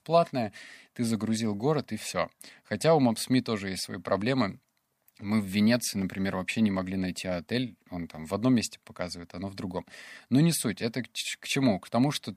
Ты загрузил город и все. Хотя у Мапс.Ми тоже есть свои проблемы. Мы в Венеции, например, вообще не могли найти отель. Он там в одном месте показывает, а оно в другом. Но не суть. Это к чему? К тому, что